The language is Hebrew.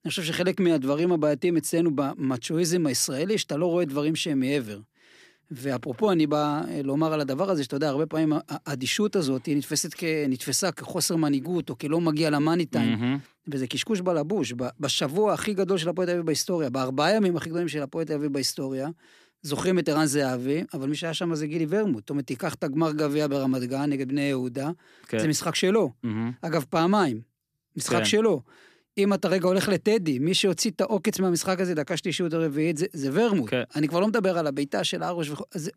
אני חושב שחלק מהדברים הבעייתיים אצלנו במצ'ואיזם הישראלי, שאתה לא רואה דברים שהם מעבר. ואפרופו, אני בא לומר על הדבר הזה, שאתה יודע, הרבה פעמים האדישות הזאת, היא נתפסת כ, נתפסה כחוסר מנהיגות, או כלא מגיע למאניטיים, mm-hmm. וזה קשקוש בלבוש. בשבוע הכי גדול של הפועל תל אביב בהיסטוריה, בארבעה ימים הכי גדולים של הפועל תל אביב בהיסטוריה, זוכרים את ערן זהבי אבל מי שהיה שם זה גילי ורמוט, זאת אומרת תיקח את הגמר גביע ברמת גן נגד בני יהודה, זה משחק שלו, אגב פעמיים, משחק שלו. אם אתה רגע הולך לטדי, מי שהוציא את העוקץ מהמשחק הזה, דקה שלישיות הרביעית, זה ורמוט, אני כבר לא מדבר על הביתה של ארוש,